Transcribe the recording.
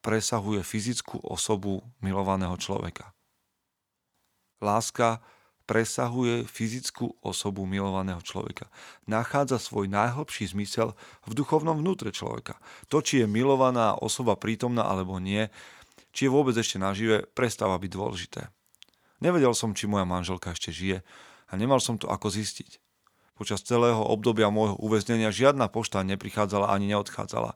presahuje fyzickú osobu milovaného človeka. Láska presahuje fyzickú osobu milovaného človeka. Nachádza svoj najhlbší zmysel v duchovnom vnútre človeka. To, či je milovaná osoba prítomná alebo nie, či je vôbec ešte nažive, prestáva byť dôležité. Nevedel som, či moja manželka ešte žije a nemal som tu ako zistiť. Počas celého obdobia môjho uväznenia žiadna pošta neprichádzala ani neodchádzala,